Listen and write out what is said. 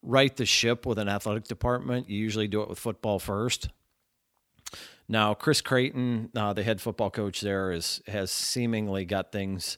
right the ship with an athletic department. You usually do it with football first. Now Chris Creighton, uh the head football coach there, is has seemingly got things